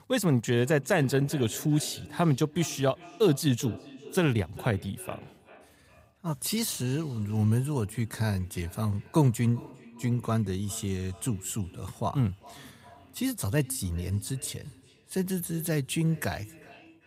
为什么你觉得在战争这个初期，他们就必须要遏制住这两块地方？啊、哦，其实我们如果去看解放共军军官的一些住宿的话，嗯，其实早在几年之前，甚至是在军改